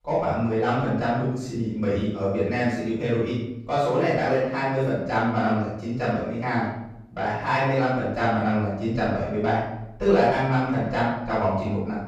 có khoảng 15% binh sĩ Mỹ ở Việt Nam sử dụng heroin. Con số này tăng lên 20% vào năm 1972 và 25% vào năm 1973, tức là tăng 5% trong vòng chỉ một năm.